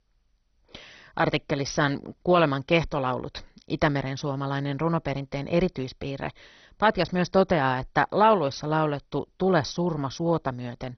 Artikkelissaan kuoleman kehtolaulut, Itämeren suomalainen runoperinteen erityispiirre, Patjas myös toteaa, että lauluissa laulettu tule surma suota myöten